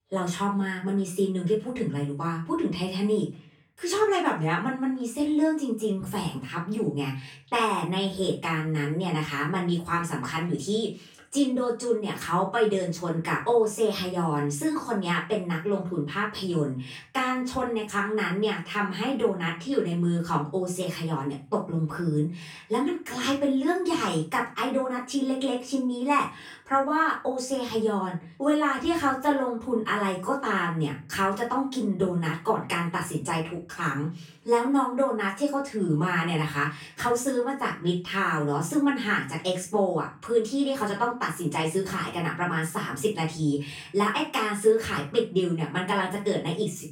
เราชอบมากมันมีซีนนึงที่พูดถึงอะไรรู้ว่าพูดถึงไททานิคคือชอบอะไรแบบเนี้ยมันมันมีเส้นเรื่องจริงๆแฝงทับอยู่ไงแต่ในเหตุการณ์นั้นเนี่ยนะคะมันมีความสําคัญอยู่ที่จินโดจุนเนี่ยเขาไปเดินชนกับโอเซฮยอนซึ่งคนเนี้ยเป็นนักลงทุนภาพยนตร์การชนในครั้งนั้นเนี่ยทำให้โดนัทที่อยู่ในมือของโอเซฮยอนเนี่ยตกลงพื้นแล้วมันกลายเป็นเรื่องใหญ่กับไอ้โดนัทชิ้นเล็กๆชิ้นนี้แหละเพราะว่าโอเซฮยอนเวลาที่เขาจะลงทุนอะไรก็ตามเนี่ยเขาจะต้องกินโดนัทก่อนการตัดสินใจทุกแล้วน้องโดนัทที่เขาถือมาเนี่ยนะคะเขาซื้อมาจากมิดทาว์เนาะซึ่งมันห่างจากเอ็กซ์โปอ่ะพื้นที่ที่เขาจะต้องตัดสินใจซื้อขายกันอ่ะประมาณ30นาทีและไอ้การซื้อขายปิดดิวเนี่ยมันกาลังจะเกิดในอีก10